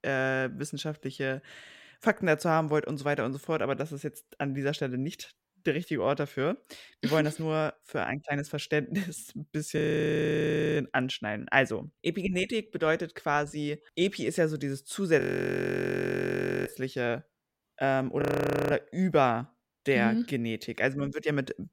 wissenschaftliche. Fakten dazu haben wollt und so weiter und so fort, aber das ist jetzt an dieser Stelle nicht der richtige Ort dafür. Wir wollen das nur für ein kleines Verständnis ein bisschen anschneiden. Also, Epigenetik bedeutet quasi, EPI ist ja so dieses zusätzliche ähm, oder über der mhm. Genetik. Also man wird ja mit